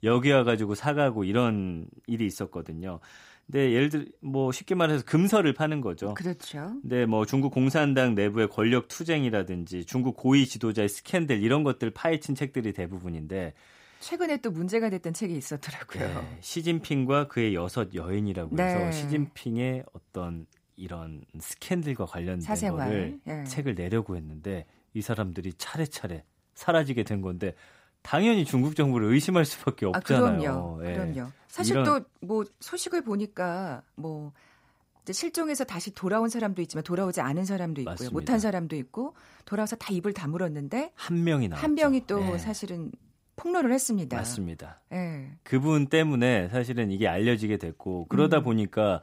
여기 와가지고 사가고 이런 일이 있었거든요. 근데 예를 들어뭐 쉽게 말해서 금서를 파는 거죠. 그렇죠. 근데 뭐 중국 공산당 내부의 권력 투쟁이라든지 중국 고위 지도자의 스캔들 이런 것들 파헤친 책들이 대부분인데 최근에 또 문제가 됐던 책이 있었더라고요. 네. 시진핑과 그의 여섯 여인이라고 해서 네. 시진핑의 어떤 이런 스캔들과 관련된 사생활, 거를 예. 책을 내려고 했는데 이 사람들이 차례차례 사라지게 된 건데 당연히 중국 정부를 의심할 수밖에 없잖아요. 아, 그럼요. 예. 그럼요, 사실 또뭐 소식을 보니까 뭐 실종해서 다시 돌아온 사람도 있지만 돌아오지 않은 사람도 있고요. 맞습니다. 못한 사람도 있고 돌아와서 다 입을 다물었는데 한 명이 나죠한 명이 또 예. 사실은 폭로를 했습니다. 맞습니다. 예. 그분 때문에 사실은 이게 알려지게 됐고 그러다 음. 보니까.